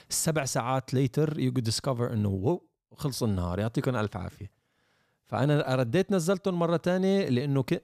سبع ساعات ليتر يو ديسكفر انه خلص النهار يعطيكم الف عافيه فانا رديت نزلتهم مره تانية لانه